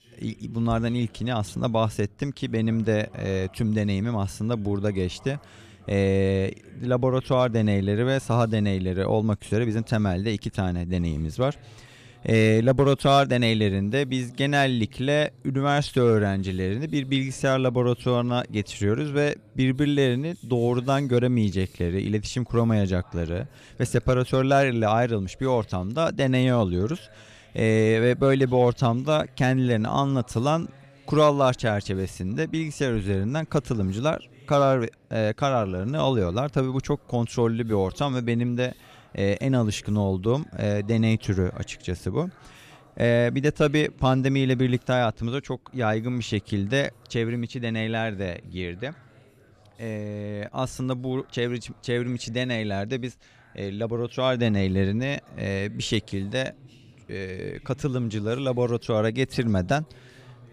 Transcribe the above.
bunlardan ilkini aslında bahsettim ki benim de tüm deneyimim aslında burada geçti. Ee, laboratuvar deneyleri ve saha deneyleri olmak üzere bizim temelde iki tane deneyimiz var. Ee, laboratuvar deneylerinde biz genellikle üniversite öğrencilerini bir bilgisayar laboratuvarına getiriyoruz ve birbirlerini doğrudan göremeyecekleri, iletişim kuramayacakları ve separatörlerle ayrılmış bir ortamda deneyi alıyoruz. Ee, ve böyle bir ortamda kendilerine anlatılan kurallar çerçevesinde bilgisayar üzerinden katılımcılar karar e, kararlarını alıyorlar. Tabii bu çok kontrollü bir ortam ve benim de e, en alışkın olduğum e, deney türü açıkçası bu. E, bir de tabii pandemi ile birlikte hayatımıza çok yaygın bir şekilde çevrim içi deneyler de girdi. E, aslında bu çevrim içi deneylerde biz e, laboratuvar deneylerini e, bir şekilde e, katılımcıları laboratuvara getirmeden